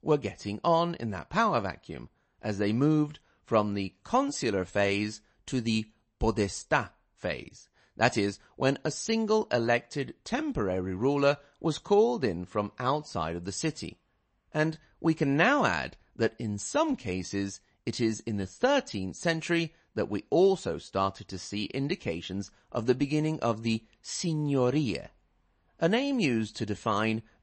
were getting on in that power vacuum as they moved from the consular phase to the podestà phase, that is, when a single elected temporary ruler was called in from outside of the city. And we can now add. That in some cases, it is in the 13th century that we also started to see indications of the beginning of the Signoria, a name used to define